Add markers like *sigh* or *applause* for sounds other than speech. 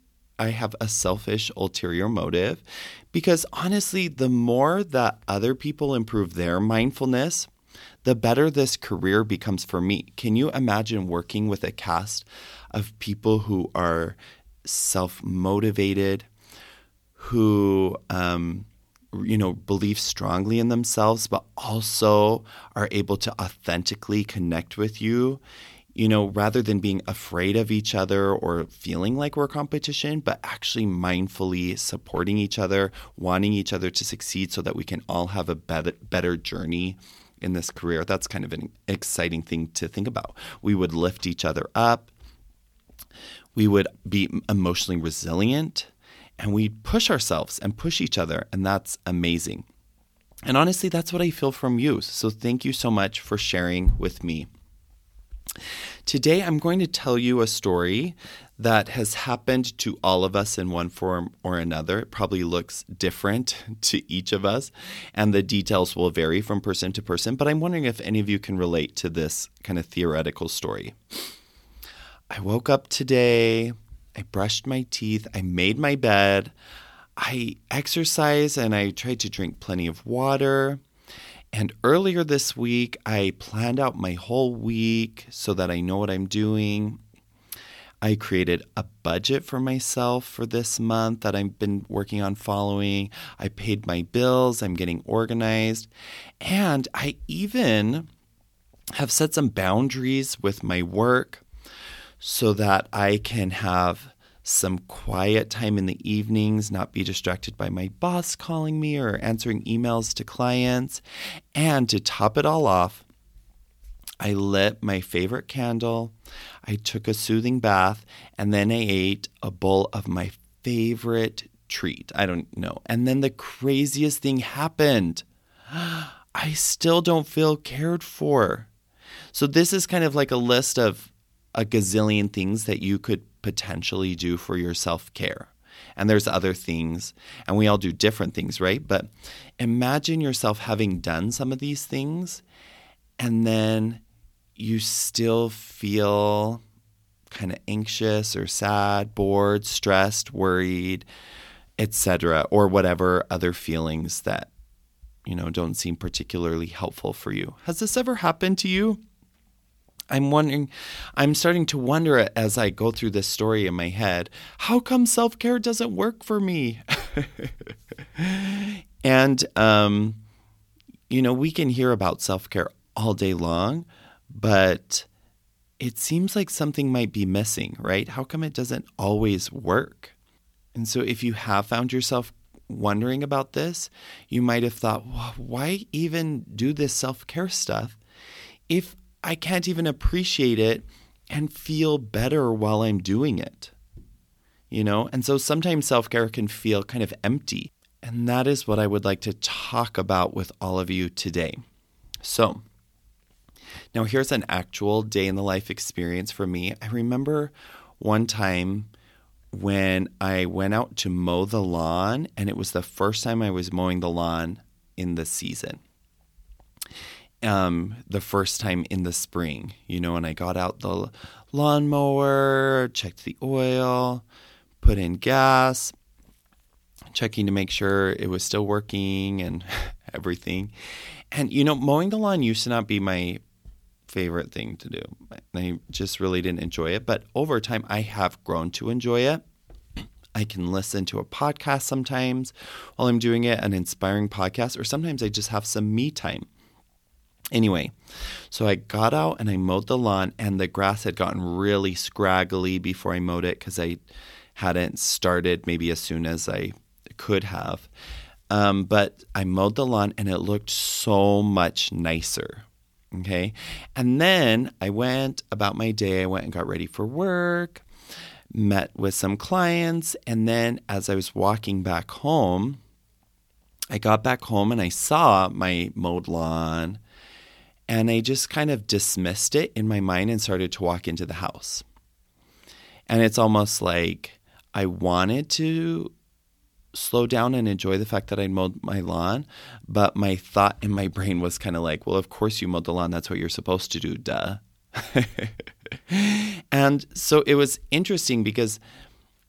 I have a selfish ulterior motive, because honestly, the more that other people improve their mindfulness, the better this career becomes for me. Can you imagine working with a cast of people who are self motivated, who um, you know believe strongly in themselves, but also are able to authentically connect with you? You know, rather than being afraid of each other or feeling like we're competition, but actually mindfully supporting each other, wanting each other to succeed so that we can all have a better journey in this career. That's kind of an exciting thing to think about. We would lift each other up, we would be emotionally resilient, and we push ourselves and push each other. And that's amazing. And honestly, that's what I feel from you. So thank you so much for sharing with me. Today, I'm going to tell you a story that has happened to all of us in one form or another. It probably looks different to each of us, and the details will vary from person to person. But I'm wondering if any of you can relate to this kind of theoretical story. I woke up today, I brushed my teeth, I made my bed, I exercised, and I tried to drink plenty of water. And earlier this week, I planned out my whole week so that I know what I'm doing. I created a budget for myself for this month that I've been working on following. I paid my bills, I'm getting organized. And I even have set some boundaries with my work so that I can have. Some quiet time in the evenings, not be distracted by my boss calling me or answering emails to clients. And to top it all off, I lit my favorite candle, I took a soothing bath, and then I ate a bowl of my favorite treat. I don't know. And then the craziest thing happened I still don't feel cared for. So, this is kind of like a list of a gazillion things that you could potentially do for your self-care. And there's other things, and we all do different things, right? But imagine yourself having done some of these things and then you still feel kind of anxious or sad, bored, stressed, worried, etc. or whatever other feelings that you know don't seem particularly helpful for you. Has this ever happened to you? i'm wondering i'm starting to wonder as i go through this story in my head how come self-care doesn't work for me *laughs* and um, you know we can hear about self-care all day long but it seems like something might be missing right how come it doesn't always work and so if you have found yourself wondering about this you might have thought well, why even do this self-care stuff if I can't even appreciate it and feel better while I'm doing it. You know, and so sometimes self-care can feel kind of empty, and that is what I would like to talk about with all of you today. So, now here's an actual day in the life experience for me. I remember one time when I went out to mow the lawn and it was the first time I was mowing the lawn in the season. Um, the first time in the spring, you know, when I got out the lawnmower, checked the oil, put in gas, checking to make sure it was still working and everything. And, you know, mowing the lawn used to not be my favorite thing to do. I just really didn't enjoy it. But over time I have grown to enjoy it. I can listen to a podcast sometimes while I'm doing it, an inspiring podcast, or sometimes I just have some me time. Anyway, so I got out and I mowed the lawn, and the grass had gotten really scraggly before I mowed it because I hadn't started maybe as soon as I could have. Um, but I mowed the lawn, and it looked so much nicer. Okay. And then I went about my day, I went and got ready for work, met with some clients. And then as I was walking back home, I got back home and I saw my mowed lawn. And I just kind of dismissed it in my mind and started to walk into the house. And it's almost like I wanted to slow down and enjoy the fact that I'd mowed my lawn. But my thought in my brain was kind of like, well, of course you mowed the lawn. That's what you're supposed to do. Duh. *laughs* and so it was interesting because